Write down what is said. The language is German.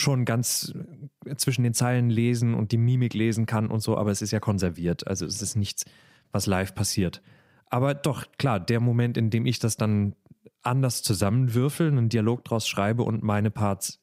schon ganz zwischen den Zeilen lesen und die Mimik lesen kann und so, aber es ist ja konserviert, also es ist nichts, was live passiert. Aber doch, klar, der Moment, in dem ich das dann anders zusammenwürfeln, einen Dialog draus schreibe und meine Parts